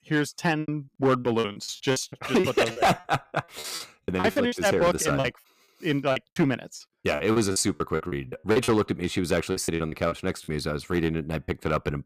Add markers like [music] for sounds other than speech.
here's 10 word balloons just, just put those [laughs] yeah. in and then i finished that book in like in like two minutes. Yeah, it was a super quick read. Rachel looked at me, she was actually sitting on the couch next to me as so I was reading it, and I picked it up and